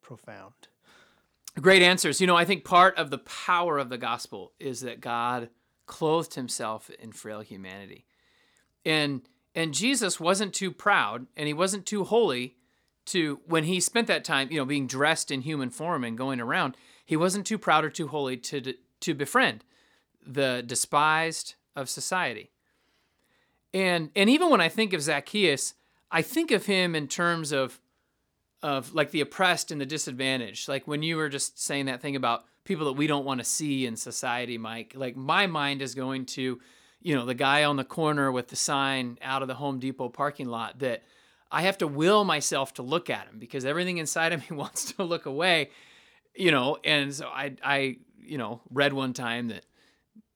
profound great answers. You know, I think part of the power of the gospel is that God clothed himself in frail humanity. And and Jesus wasn't too proud and he wasn't too holy to when he spent that time, you know, being dressed in human form and going around, he wasn't too proud or too holy to de- to befriend the despised of society. And and even when I think of Zacchaeus, I think of him in terms of of like the oppressed and the disadvantaged like when you were just saying that thing about people that we don't want to see in society mike like my mind is going to you know the guy on the corner with the sign out of the home depot parking lot that i have to will myself to look at him because everything inside of me wants to look away you know and so i i you know read one time that